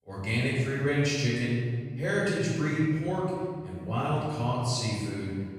organic free range chicken, heritage breed pork, and wild caught seafood